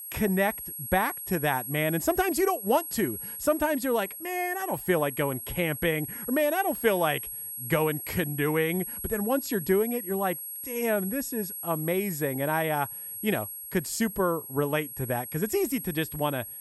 connect back to that, man. And sometimes you don't want to. Sometimes you're like, man, I don't feel like going camping, or man, I don't feel like going canoeing. But then once you're doing it, you're like, damn, this is amazing. And I, uh, you know, could super relate to that because it's easy to just want to